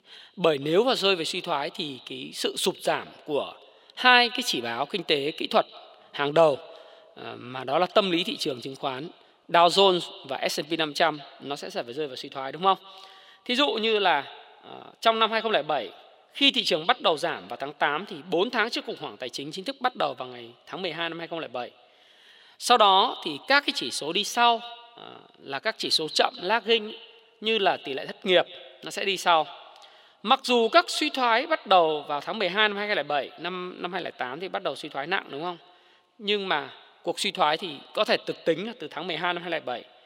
bởi nếu mà rơi về suy thoái thì cái sự sụp giảm của hai cái chỉ báo kinh tế kỹ thuật hàng đầu mà đó là tâm lý thị trường chứng khoán Dow Jones và S&P 500 nó sẽ phải rơi vào suy thoái đúng không? Thí dụ như là trong năm 2007 khi thị trường bắt đầu giảm vào tháng 8 thì 4 tháng trước cuộc hoảng tài chính chính thức bắt đầu vào ngày tháng 12 năm 2007. Sau đó thì các cái chỉ số đi sau là các chỉ số chậm lagging như là tỷ lệ thất nghiệp nó sẽ đi sau. Mặc dù các suy thoái bắt đầu vào tháng 12 năm 2007, năm năm 2008 thì bắt đầu suy thoái nặng đúng không? Nhưng mà cuộc suy thoái thì có thể tự tính là từ tháng 12 năm 2007.